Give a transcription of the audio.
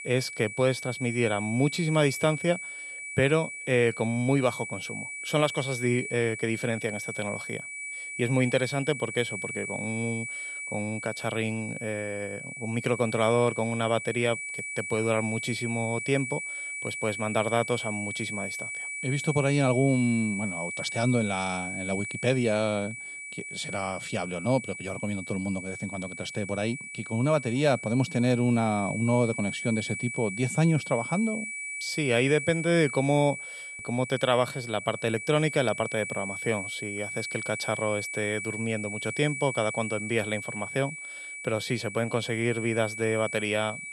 es que puedes transmitir a muchísima distancia pero eh, con muy bajo consumo. Son las cosas di- eh, que diferencian esta tecnología. Y es muy interesante porque eso, porque con un, con un cacharrín, eh, un microcontrolador, con una batería que te puede durar muchísimo tiempo, pues puedes mandar datos a muchísima distancia. He visto por ahí en algún, bueno, trasteando en la, en la Wikipedia, que será fiable o no, pero yo recomiendo a todo el mundo que de vez en cuando que trastee por ahí, que con una batería podemos tener una, un nodo de conexión de ese tipo 10 años trabajando... Sí, ahí depende de cómo, cómo te trabajes la parte electrónica y la parte de programación. Si haces que el cacharro esté durmiendo mucho tiempo, cada cuando envías la información, pero sí, se pueden conseguir vidas de batería